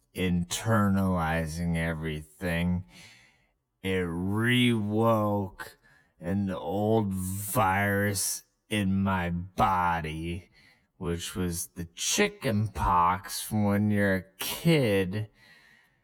internalizing everything, it rewoke and the old virus in my body, which was the chicken pox from when you're a kid.